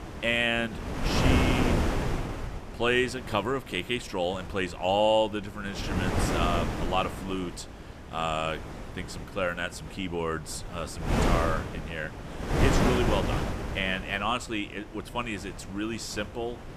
and she plays a cover of K.K. Stroll and plays all the different instruments. Uh, a lot of flute. Uh, I think some clarinet, some keyboards, uh, some guitar in here. It's really well done. And and honestly, it, what's funny is it's really simple.